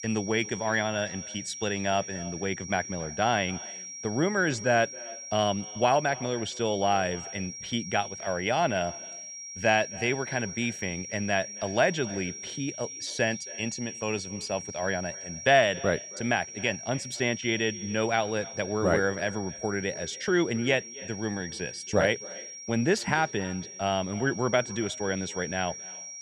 in the wake of Ariana and Pete splitting up and in the wake of Mac Miller dying. The rumor is that um, while Mac Miller was still alive and Pete got with Ariana, that they were kind of beefing and that allegedly Pete sent intimate photos of himself with Ariana in bed right. to Mac. Again, unsubstantiated, no outlet that we're right. aware of ever reported it as true. And yet the rumor exists, right? right? When this happened, um, and we're, we're about to do a story on this right now,